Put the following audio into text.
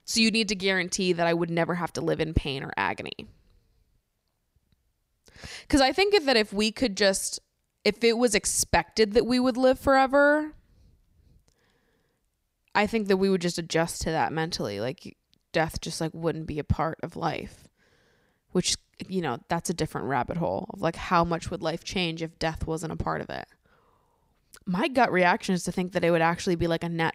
So you need to guarantee that I would never have to live in pain or agony. Because I think that if we could just, if it was expected that we would live forever. I think that we would just adjust to that mentally, like death just like wouldn't be a part of life. Which you know, that's a different rabbit hole of like how much would life change if death wasn't a part of it. My gut reaction is to think that it would actually be like a